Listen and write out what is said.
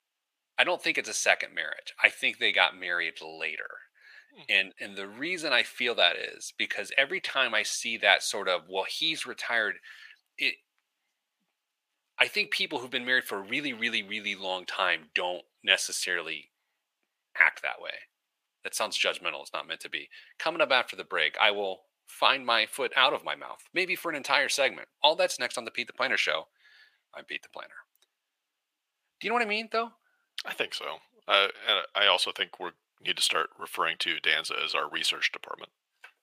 I don't think it's a second marriage. I think they got married later. Mm-hmm. And, and the reason I feel that is because every time I see that sort of, well, he's retired. It I think people who've been married for a really, really, really long time don't necessarily act that way. That sounds judgmental. It's not meant to be. Coming up after the break, I will find my foot out of my mouth, maybe for an entire segment. All that's next on the Pete the Planner show. I'm Pete the Planner. Do you know what I mean though? I think so, uh, and I also think we need to start referring to Danza as our research department.